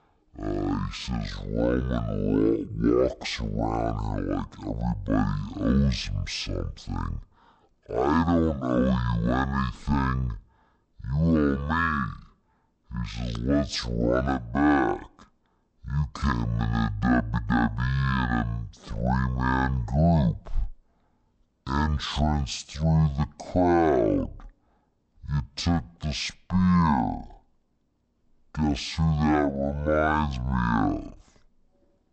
Uh, he says Roman walks around here like everybody owes him something. I don't owe you anything. You owe me. He says, "Let's run it back." You came into WWE in a three-man group, entrance through the crowd. You took the spear. Guess who that reminds me of?